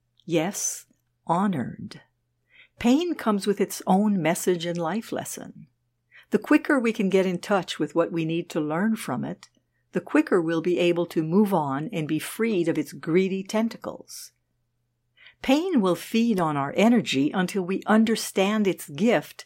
Yes, honored. Pain comes with its own message and life lesson. The quicker we can get in touch with what we need to learn from it, the quicker we'll be able to move on and be freed of its greedy tentacles. Pain will feed on our energy until we understand its gift